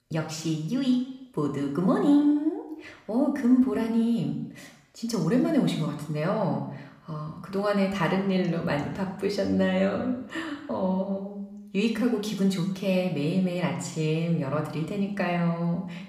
역시 유익. 모두 굿모닝. 어, 금보라님. 진짜 오랜만에 오신 것 같은데요. 어, 그동안에 다른 일로 많이 바쁘셨나요? 어, 유익하고 기분 좋게 매일매일 아침 열어드릴 테니까요.